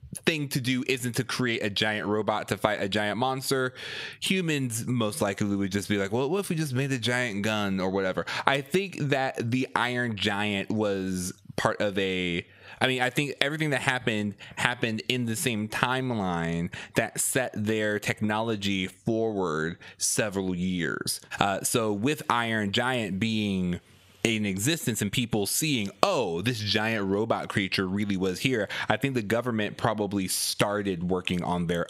thing to do isn't to create a giant robot to fight a giant monster. Humans most likely would just be like, well, what if we just made a giant gun or whatever? I think that the iron giant was part of a. I mean, I think everything that happened happened in the same timeline that set their technology forward several years. Uh, so, with Iron Giant being in existence and people seeing, oh, this giant robot creature really was here, I think the government probably started working on their